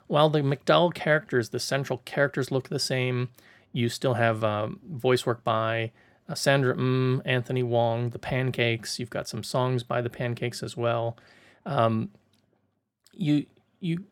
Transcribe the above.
while the McDull characters, the central characters, look the same, you still have uh, voice work by Sandra M. Anthony Wong, the Pancakes. You've got some songs by the Pancakes as well. Um, you you